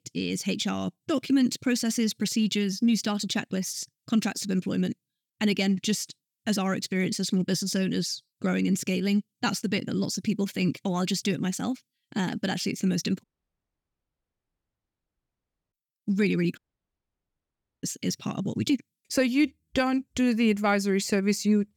is HR documents, processes, procedures, new starter checklists, contracts of employment. And again, just as our experience as small business owners growing and scaling, that's the bit that lots of people think, oh, I'll just do it myself. Uh, but actually, it's the most important. really, really great services is part of what we do. So, you. Don't do the advisory service, you